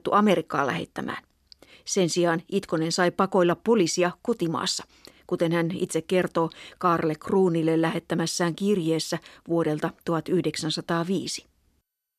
Amerikkaan lähettämään. Sen sijaan Itkonen sai pakoilla poliisia kotimaassa kuten hän itse kertoo Karle Kruunille lähettämässään kirjeessä vuodelta 1905.